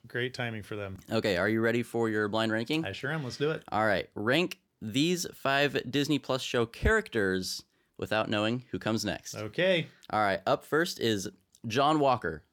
Great timing for them. Okay. Are you ready for your blind ranking? I sure am. Let's do it. All right. Rank these five Disney Plus show characters without knowing who comes next. Okay. All right. Up first is John Walker